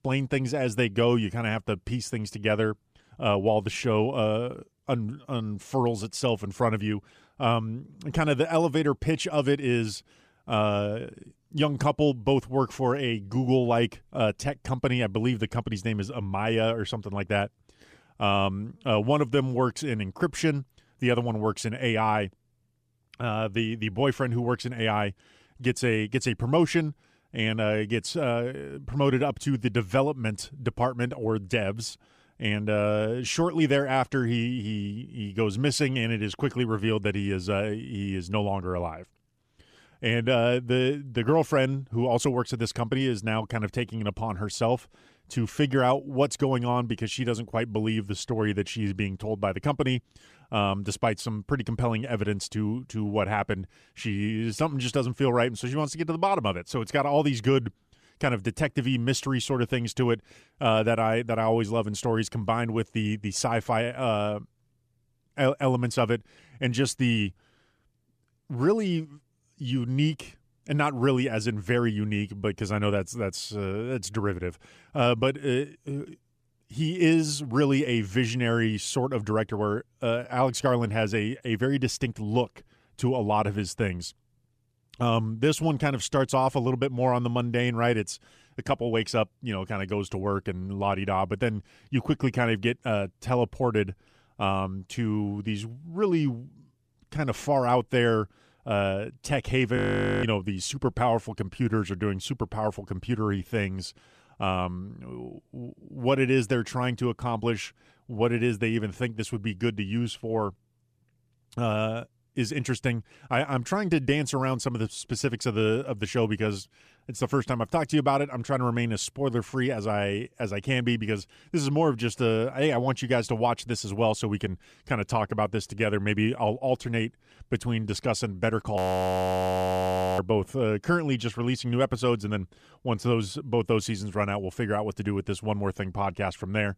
things as they go. You kind of have to piece things together uh, while the show. Uh, Unfurls itself in front of you. Um, and kind of the elevator pitch of it is: uh, young couple, both work for a Google-like uh, tech company. I believe the company's name is Amaya or something like that. Um, uh, one of them works in encryption; the other one works in AI. Uh, the the boyfriend who works in AI gets a gets a promotion and uh, gets uh, promoted up to the development department or devs. And uh, shortly thereafter he, he he goes missing and it is quickly revealed that he is uh, he is no longer alive. And uh, the the girlfriend who also works at this company is now kind of taking it upon herself to figure out what's going on because she doesn't quite believe the story that she's being told by the company um, despite some pretty compelling evidence to to what happened. she something just doesn't feel right and so she wants to get to the bottom of it. So it's got all these good, kind of detective y mystery sort of things to it uh, that I that I always love in stories combined with the the sci-fi uh, elements of it and just the really unique and not really as in very unique but because I know that's that's uh, that's derivative. Uh, but uh, he is really a visionary sort of director where uh, Alex Garland has a, a very distinct look to a lot of his things. Um, this one kind of starts off a little bit more on the mundane right it's a couple wakes up you know kind of goes to work and la-di-da but then you quickly kind of get uh, teleported um, to these really kind of far out there uh, tech havens you know these super powerful computers are doing super powerful computery things um, what it is they're trying to accomplish what it is they even think this would be good to use for uh... Is interesting. I, I'm trying to dance around some of the specifics of the of the show because it's the first time I've talked to you about it. I'm trying to remain as spoiler free as i as I can be because this is more of just a hey. I want you guys to watch this as well so we can kind of talk about this together. Maybe I'll alternate between discussing Better Call are both uh, currently just releasing new episodes. And then once those both those seasons run out, we'll figure out what to do with this one more thing podcast from there.